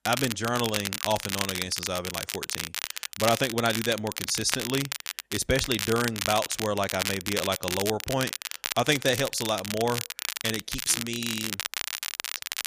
I've been journaling off and on again since I've been like 14. But I think when I do that more consistently, especially during bouts where like I may be at like a lower point, I think that helps a lot more, and it keeps me